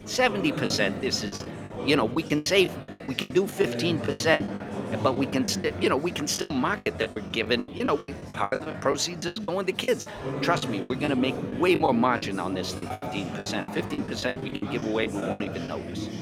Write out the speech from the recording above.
seventy percent. This is, you know, we can save, we can do fifteen percent, but we can, st- you know, we can still market that we're giving. You know, we, part of the proceeds is going to kids. Trust me, we're going to make way more margin on this than fifteen percent. Fifteen percent we can give away, we won't even notice.